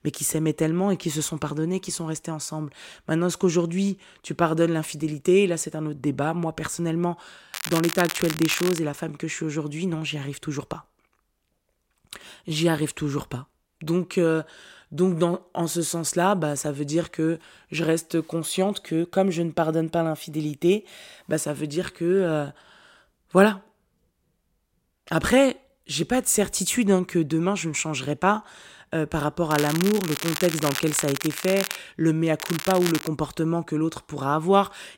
mais qu'ils s'aimaient tellement et qu'ils se sont pardonnés, qu'ils sont restés ensemble. Maintenant, est-ce qu'aujourd'hui tu pardonnes l'infidélité Là, c'est un autre débat. Moi, personnellement, dans l'état actuel des choses et la femme que je suis aujourd'hui, non, j'y arrive toujours pas. J'y arrive toujours pas. Donc... Euh, donc dans, en ce sens- là, bah, ça veut dire que je reste consciente que comme je ne pardonne pas l'infidélité, bah, ça veut dire que euh, voilà, Après j'ai pas de certitude hein, que demain je ne changerai pas, euh, par rapport à l'amour, le contexte dans lequel ça a été fait, le mea culpa ou le comportement que l'autre pourra avoir.